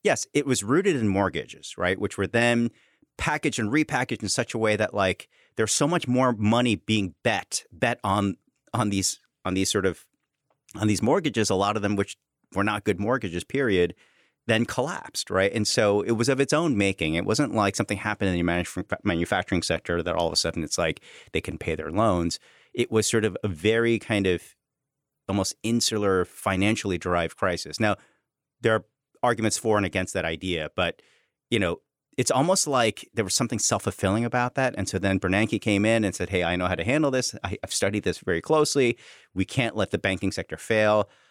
yes it was rooted in mortgages right which were then packaged and repackaged in such a way that like there's so much more money being bet bet on on these on these sort of on these mortgages a lot of them which were not good mortgages period then collapsed right and so it was of its own making it wasn't like something happened in the manufacturing sector that all of a sudden it's like they can pay their loans it was sort of a very kind of almost insular financially derived crisis now there are arguments for and against that idea but you know it's almost like there was something self-fulfilling about that and so then bernanke came in and said hey i know how to handle this i've studied this very closely we can't let the banking sector fail